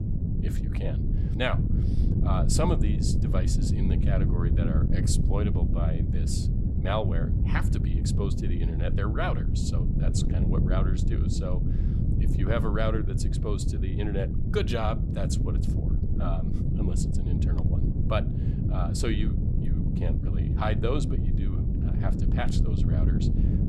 if you can. Now, uh, some of these devices in the category that are exploitable by this malware have to be exposed to the internet. they're routers. so that's kind of what routers do. so if you have a router that's exposed to the internet, good job. that's what it's for, um, unless it's an internal one. but uh, so you, you can't really hide those, but you do uh, have to patch those routers.